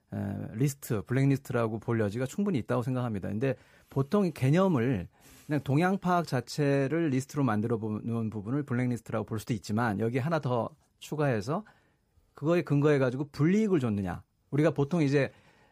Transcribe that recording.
어, 리스트 블랙리스트라고 볼 여지가 충분히 있다고 생각합니다 근데 보통 개념을 그냥 동양파악 자체를 리스트로 만들어 놓은 부분을 블랙리스트라고 볼 수도 있지만 여기 하나 더 추가해서 그거에 근거해가지고 불이익을 줬느냐. 우리가 보통 이제